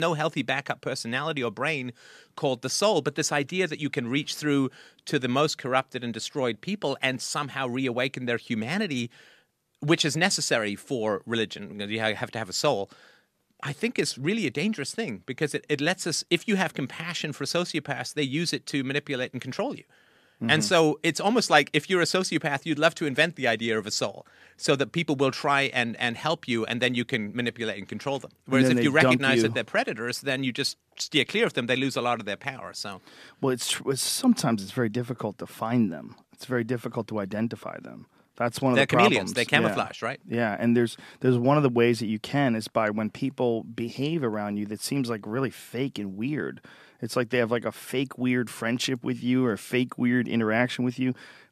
healthy backup personality or brain called the soul. But this idea that you can reach through to the most corrupted and destroyed people and somehow reawaken their humanity, which is necessary for religion, you have to have a soul, I think is really a dangerous thing because it lets us, if you have compassion for sociopaths, they use it to manipulate and control you. Mm-hmm. And so it's almost like if you're a sociopath you'd love to invent the idea of a soul so that people will try and, and help you and then you can manipulate and control them whereas if they you recognize you. that they're predators then you just steer clear of them they lose a lot of their power so well it's sometimes it's very difficult to find them it's very difficult to identify them that's one of they're the chameleons. problems they camouflage yeah. right yeah and there's, there's one of the ways that you can is by when people behave around you that seems like really fake and weird it's like they have like a fake weird friendship with you or a fake weird interaction with you.